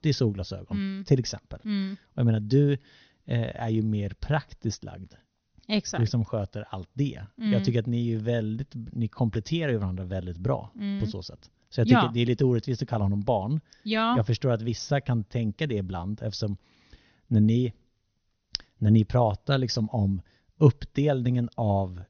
solglasögon. Mm. Till exempel. Mm. Och jag menar, du eh, är ju mer praktiskt lagd. Exakt. Du liksom sköter allt det. Mm. Jag tycker att ni, är ju väldigt, ni kompletterar ju varandra väldigt bra mm. på så sätt. Så jag tycker ja. att det är lite orättvist att kalla honom barn. Ja. Jag förstår att vissa kan tänka det ibland, eftersom när ni, när ni pratar liksom om uppdelningen av